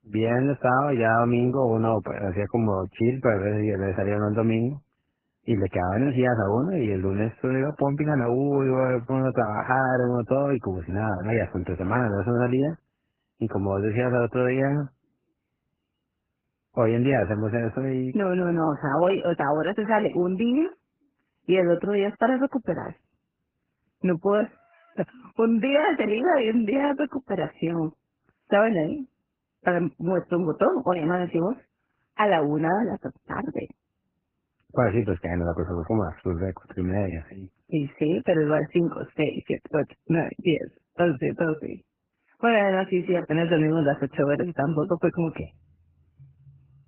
Viernes, sábado, ya domingo. Uno pues, hacía como chill, pero hay veces, ya, a veces ya salía uno el domingo. Y le quedaba energías a uno, y el lunes uno iba a pumping a la U, iba a, a, uno a trabajar, uno a todo, y como si nada, ¿verdad? Y hasta entre semanas veo uno salía. Y como vos decías al otro día. Hoy en día hacemos eso y. No, no, no. O sea, hoy. O sea, ahora se sale un día y el otro día es para recuperarse. No puedo. un día de salida y un día de recuperación. ¿Saben ahí? Para muestro un botón. Hoy amanecimos a la una de la tarde. Bueno, sí, pero es que hay en la cosa, pues como las 2 de 4 y media, sí. Sí, sí, pero igual 5, 6, 7, 8, 9, 10, 11, 12. Bueno, ahora no, sí, sí, apenas dormimos las 8 horas, tampoco fue como que...